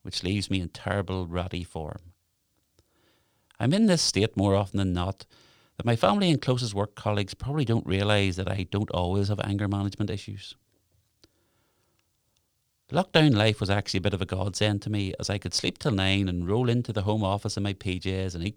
which leaves me in terrible ratty form. I'm in this state more often than not my family and closest work colleagues probably don't realise that I don't always have anger management issues. Lockdown life was actually a bit of a godsend to me, as I could sleep till 9 and roll into the home office in my PJs and eat